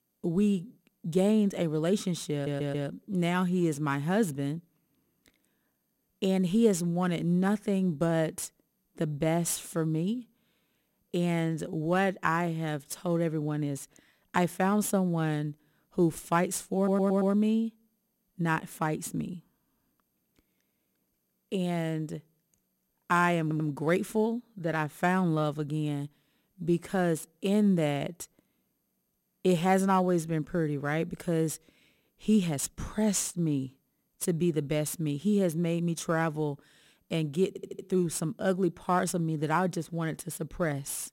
we gained a relationship. Now he is my husband. And he has wanted nothing but the best for me. And what I have told everyone is I found someone who fights for me, not fights me. And I am grateful that I found love again because in that, it hasn't always been pretty, right? Because he has pressed me to be the best me. He has made me travel and get through some ugly parts of me that I just wanted to suppress.